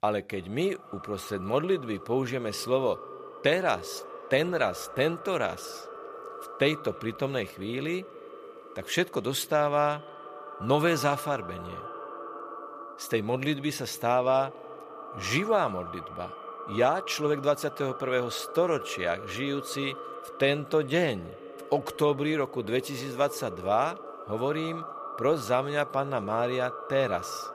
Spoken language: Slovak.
Ale keď my uprostred modlitby použijeme slovo teraz, ten raz, tento raz, tejto prítomnej chvíli, tak všetko dostáva nové zafarbenie. Z tej modlitby sa stáva živá modlitba. Ja, človek 21. storočia, žijúci v tento deň, v októbri roku 2022, hovorím, pro za mňa Pána Mária teraz.